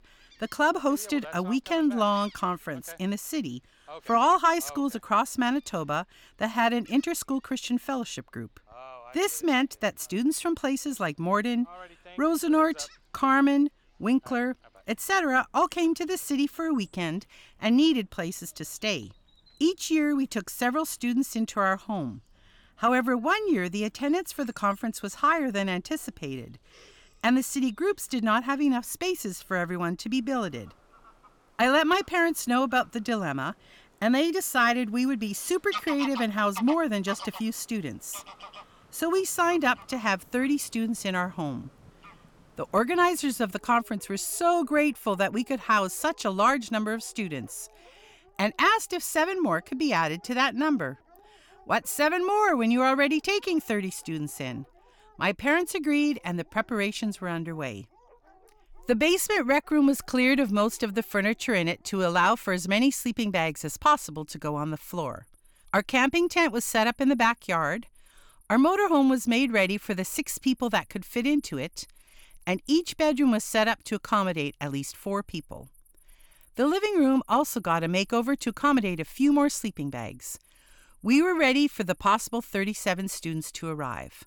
the club hosted a weekend-long conference in the city for all high schools across Manitoba that had an Interschool Christian Fellowship group. This meant that students from places like Morden, Rosenort, Carmen, Winkler, etc. all came to the city for a weekend and needed places to stay. Each year, we took several students into our home. However, one year, the attendance for the conference was higher than anticipated, and the city groups did not have enough spaces for everyone to be billeted. I let my parents know about the dilemma, and they decided we would be super creative and house more than just a few students. So we signed up to have 30 students in our home. The organizers of the conference were so grateful that we could house such a large number of students and asked if seven more could be added to that number what seven more when you are already taking 30 students in my parents agreed and the preparations were underway the basement rec room was cleared of most of the furniture in it to allow for as many sleeping bags as possible to go on the floor our camping tent was set up in the backyard our motor home was made ready for the six people that could fit into it and each bedroom was set up to accommodate at least four people the living room also got a makeover to accommodate a few more sleeping bags we were ready for the possible thirty seven students to arrive